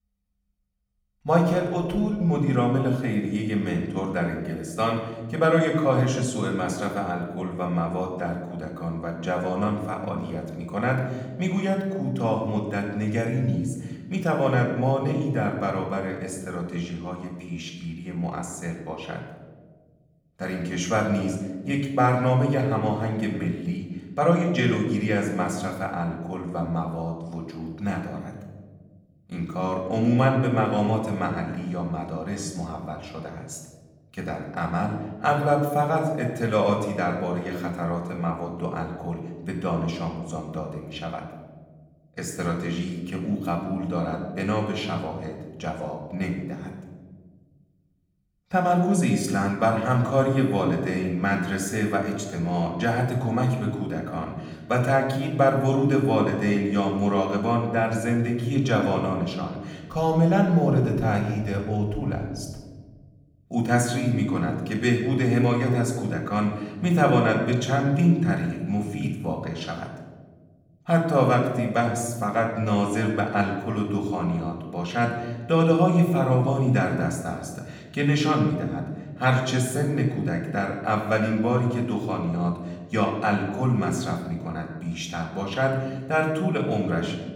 مایکل اوتول مدیرامل خیریه ی منتور در انگلستان که برای کاهش سوء مصرف الکل و مواد در کودکان و جوانان فعالیت می کند می گوید، کوتاه مدت نگری نیز میتواند تواند مانعی در برابر استراتژی های پیشگیری مؤثر باشد. در این کشور نیز یک برنامه هماهنگ ملی برای جلوگیری از مصرف الکل و مواد وجود ندارد. این کار عموماً به مقامات محلی یا مدارس محول شده است که در عمل اغلب فقط اطلاعاتی درباره خطرات مواد و الکل به دانش آموزان داده می شود. استراتژی که او قبول دارد بنا به شواهد جواب نمی دهد. تمرکز ایسلند بر همکاری والدین، مدرسه و اجتماع جهت کمک به کودکان و تأکید بر ورود والدین یا مراقبان در زندگی جوانانشان کاملا مورد تأیید اوتول است. او تصریح می کند که بهبود حمایت از کودکان می تواند به چندین طریق مفید واقع شود. حتی وقتی بحث فقط ناظر به الکل و دخانیات باشد داده های فراوانی در دست است که نشان می دهد هر چه سن کودک در اولین باری که دخانیات یا الکل مصرف می کند بیشتر باشد در طول عمرش